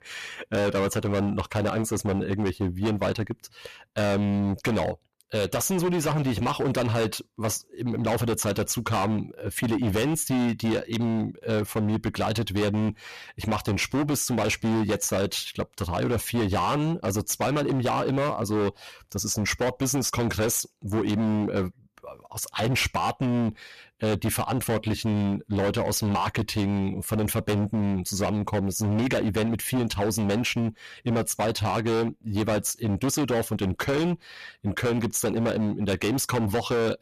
Äh, damals hatte man noch keine Angst, dass man irgendwelche Viren weitergibt. Ähm, genau. Das sind so die Sachen, die ich mache und dann halt, was im Laufe der Zeit dazu kam, viele Events, die, die eben von mir begleitet werden. Ich mache den Spobis zum Beispiel jetzt seit, ich glaube, drei oder vier Jahren, also zweimal im Jahr immer. Also, das ist ein Sport-Business-Kongress, wo eben aus allen Sparten die verantwortlichen Leute aus dem Marketing von den Verbänden zusammenkommen. Es ist ein Mega-Event mit vielen Tausend Menschen, immer zwei Tage jeweils in Düsseldorf und in Köln. In Köln gibt es dann immer im, in der Gamescom-Woche